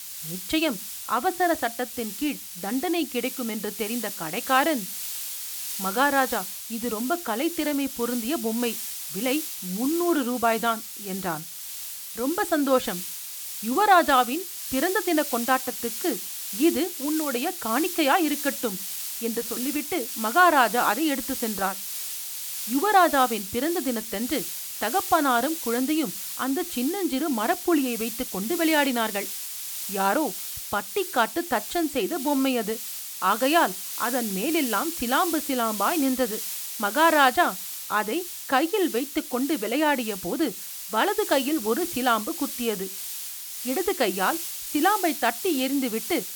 நிச்சயம் அவசர சட்டத்தின் கீழ் தண்டனை கிடைக்கும் என்று தெரிந்த கடைக்காரன் மகாராஜா இது ரொம்ப கலைத்திறமை திறமை பொருந்திய பொம்மை விலை முன்னூறு ரூபாய்தான் என்றான் ரொம்ப சந்தோஷம் யுவராஜாவின் இது உன்னுடைய காணிக்கையாயிருக்கட்டும் என்று சொல்லிவிட்டு மகாராஜா அதை எடுத்து சென்றார் யுவராஜாவின் பிறந்த தினத்தன்று தகப்பனாரும் குழந்தையும் அந்த சின்னஞ்சிறு மரப்புலியை வைத்துக் கொண்டு விளையாடினார்கள் யாரோ பட்டிக்காட்டு தச்சன் செய்த அது ஆகையால் அதன் மேலெல்லாம் சிலாம்பு சிலாம்பாய் நின்றது மகாராஜா அதை கையில் வைத்துக் கொண்டு விளையாடிய போது வலது கையில் ஒரு சிலாம்பு குத்தியது இடது கையால் சிலாம்பை தட்டி எறிந்துவிட்டு